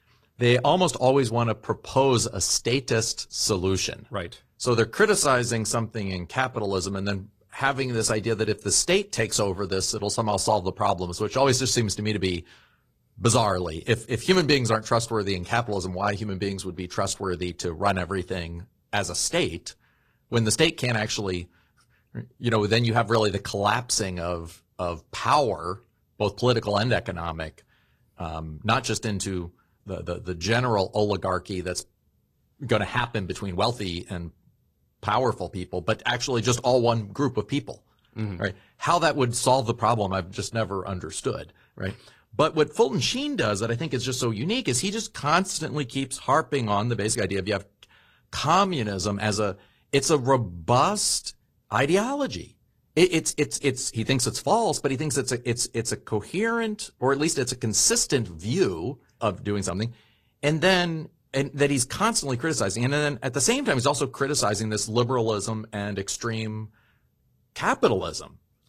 they almost always want to propose a statist solution. Right. So they're criticizing something in capitalism, and then having this idea that if the state takes over this, it'll somehow solve the problems, which always just seems to me to be. Bizarrely, if, if human beings aren't trustworthy in capitalism, why human beings would be trustworthy to run everything as a state when the state can't actually, you know, then you have really the collapsing of of power, both political and economic, um, not just into the, the, the general oligarchy that's going to happen between wealthy and powerful people, but actually just all one group of people, mm-hmm. right? How that would solve the problem, I've just never understood, right? But what Fulton Sheen does that I think is just so unique is he just constantly keeps harping on the basic idea of you have communism as a it's a robust ideology. It, it's, it's, it's, he thinks it's false, but he thinks it's, a, it's' it's a coherent, or at least it's a consistent view of doing something. and then and that he's constantly criticizing. And then at the same time, he's also criticizing this liberalism and extreme capitalism